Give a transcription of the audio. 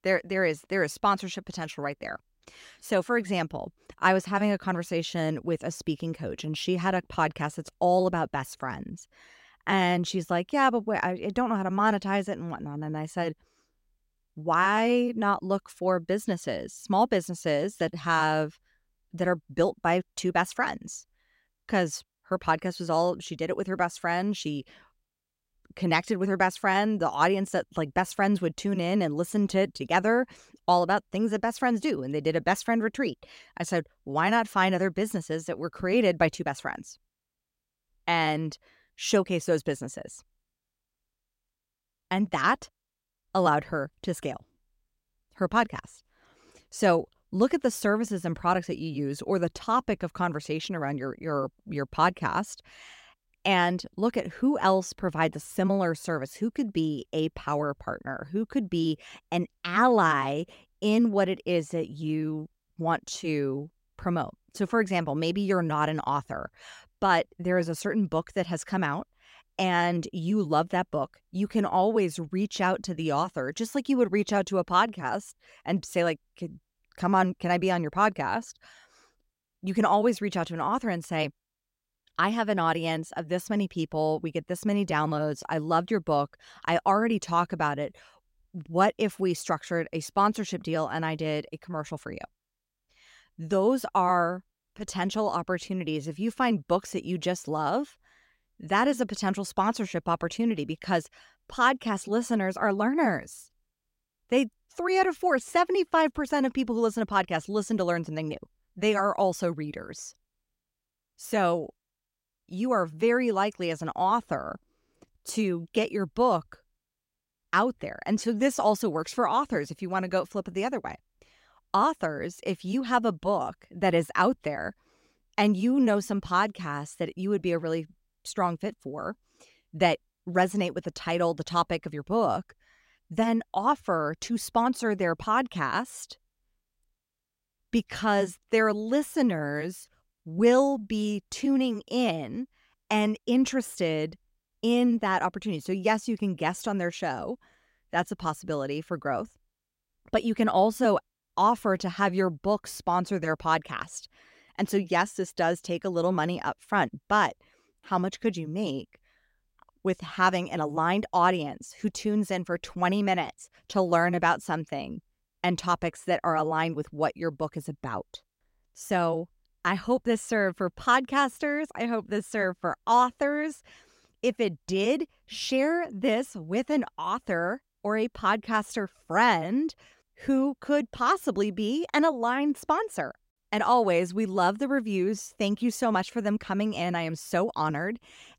there is there is sponsorship potential right there so for example i was having a conversation with a speaking coach and she had a podcast that's all about best friends and she's like yeah but wait, i don't know how to monetize it and whatnot and i said why not look for businesses, small businesses that have that are built by two best friends? Because her podcast was all she did it with her best friend, she connected with her best friend, the audience that like best friends would tune in and listen to it together, all about things that best friends do. And they did a best friend retreat. I said, Why not find other businesses that were created by two best friends and showcase those businesses? And that allowed her to scale her podcast so look at the services and products that you use or the topic of conversation around your your your podcast and look at who else provides a similar service who could be a power partner who could be an ally in what it is that you want to promote so for example maybe you're not an author but there is a certain book that has come out and you love that book you can always reach out to the author just like you would reach out to a podcast and say like come on can i be on your podcast you can always reach out to an author and say i have an audience of this many people we get this many downloads i loved your book i already talk about it what if we structured a sponsorship deal and i did a commercial for you those are potential opportunities if you find books that you just love that is a potential sponsorship opportunity because podcast listeners are learners. They, three out of four, 75% of people who listen to podcasts listen to learn something new. They are also readers. So you are very likely, as an author, to get your book out there. And so this also works for authors if you want to go flip it the other way. Authors, if you have a book that is out there and you know some podcasts that you would be a really, Strong fit for that resonate with the title, the topic of your book, then offer to sponsor their podcast because their listeners will be tuning in and interested in that opportunity. So, yes, you can guest on their show. That's a possibility for growth. But you can also offer to have your book sponsor their podcast. And so, yes, this does take a little money up front. But how much could you make with having an aligned audience who tunes in for 20 minutes to learn about something and topics that are aligned with what your book is about? So, I hope this served for podcasters. I hope this served for authors. If it did, share this with an author or a podcaster friend who could possibly be an aligned sponsor. And always, we love the reviews. Thank you so much for them coming in. I am so honored.